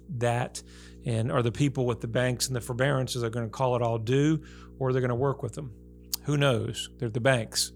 that? And are the people with the banks and the forbearances are going to call it all due or are they going to work with them? Who knows? They're the banks.